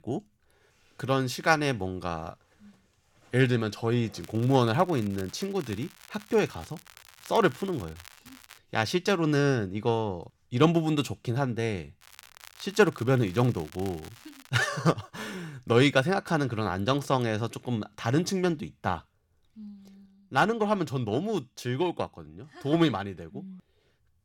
그런 시간에 뭔가 예를 들면 저희 지금 공무원을 하고 있는 친구들이 학교에 가서 썰을 푸는 거예요 야 실제로는 이거 이런 부분도 좋긴 한데 실제로 급여는 이 정도고 너희가 생각하는 그런 안정성에서 조금 다른 측면도 있다. 라는 걸 하면 전 너무 즐거울 것 같거든요 도움이 많이 되고 음.